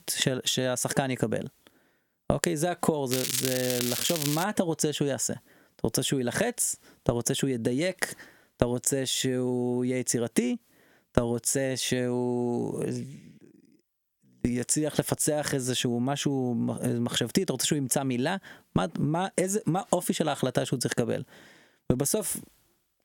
של, שהשחקן יקבל. אוקיי, זה הקור, core זה, זה לחשוב מה אתה רוצה שהוא יעשה. אתה רוצה שהוא יילחץ, אתה רוצה שהוא ידייק, אתה רוצה שהוא יהיה יצירתי, אתה רוצה שהוא... יצליח לפצח איזה שהוא משהו מחשבתי אתה רוצה שהוא ימצא מילה מה, מה איזה מה אופי של ההחלטה שהוא צריך לקבל. ובסוף.